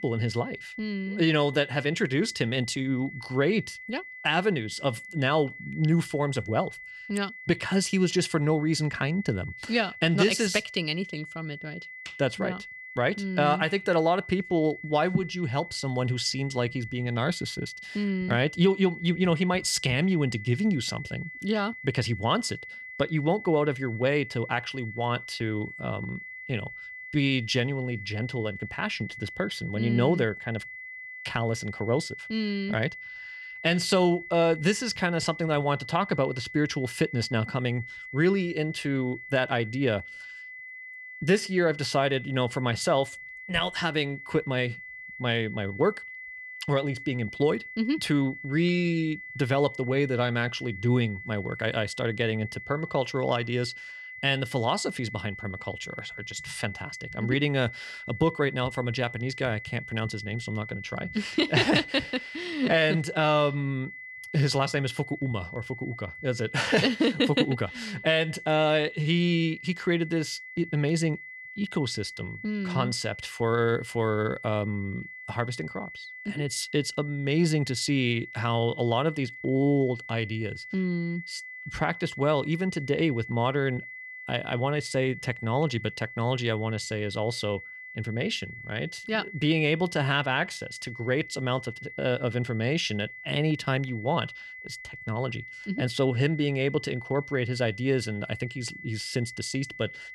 in his life mm. you know that have introduced him into great yeah. avenues of now new forms of wealth Yeah, because he was just for no reason kind to them yeah and not this expecting is, anything from it right that's right yeah. Right, mm. uh, I think that a lot of people. Why would you help someone who seems like he's being a narcissist? Mm. Right, you, you'll, you, you, know, he might scam you into giving you something. Yeah, because he wants it, but you won't go out of your way to actually want to, um, you know, be genuinely gentle and compassionate to this person when mm. you know they're kind of callous and corrosive. Mm. Right, and so uh, this is kind of something that I want to talk about with the spiritual fitness now coming really into that idea. This year, I've decided, you know, for myself, now having quit my my, my work or at least being employed, mm-hmm. to redevelop the way that I'm actually doing my work. I, I started getting into permacultural ideas, and the philosophies behind permaculture are, are just fantastic. I'm mm-hmm. reading a, a book right now from a Japanese guy. I can't pronounce his name, so I'm not going to try. and, um, his last name is Fukuuma or Fukuoka. That's it, Fukuoka. and uh, he he created this amazing ecosystem mm-hmm. concept for for um, harvesting crops. Mm-hmm. And it's it's amazing to see how a lot of these old ideas mm. s- practiced well even today with modern. I, I want to say technology, but technology I want to say is also information right yeah being able to have access to great amounts of, uh, of information at any time you want is technology mm-hmm. and so him being able to incorporate his ideas and I think he's he's since deceased but